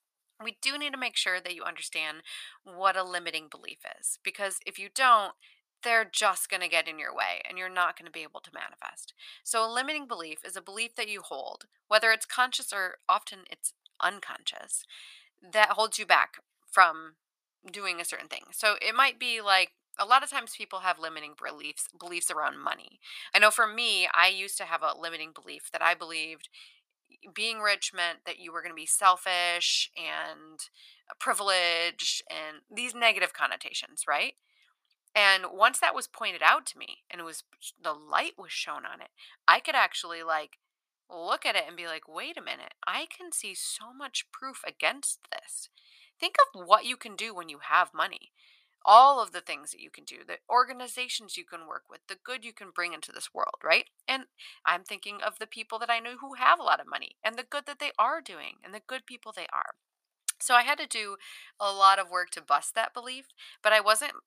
we do need to make sure that you understand what a limiting belief is because if you don't they're just going to get in your way and you're not going to be able to manifest. So a limiting belief is a belief that you hold whether it's conscious or often it's unconscious that holds you back from doing a certain thing. So it might be like a lot of times people have limiting beliefs beliefs around money. I know for me I used to have a limiting belief that I believed being rich meant that you were going to be selfish and privileged and these negative connotations, right? And once that was pointed out to me and it was the light was shown on it, I could actually like look at it and be like, wait a minute, I can see so much proof against this. Think of what you can do when you have money. All of the things that you can do, the organizations you can work with, the good you can bring into this world, right? And I'm thinking of the people that I know who have a lot of money and the good that they are doing and the good people they are. So I had to do a lot of work to bust that belief, but I wasn't